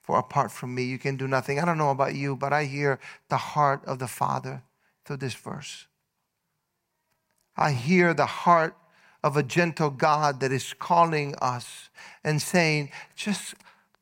For apart from me, you can do nothing. I don't know about you, but I hear the heart of the Father through this verse. I hear the heart. Of a gentle God that is calling us and saying, just